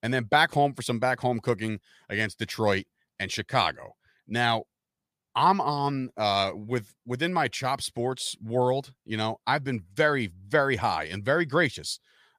and then back home for some back home cooking against Detroit and Chicago. Now, I'm on uh, with within my Chop Sports world. You know, I've been very, very high and very gracious.